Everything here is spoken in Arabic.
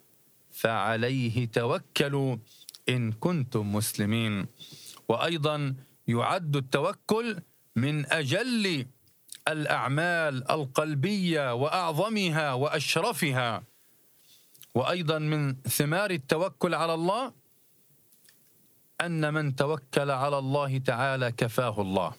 فعليه توكلوا ان كنتم مسلمين وايضا يعد التوكل من اجل الاعمال القلبيه واعظمها واشرفها وايضا من ثمار التوكل على الله ان من توكل على الله تعالى كفاه الله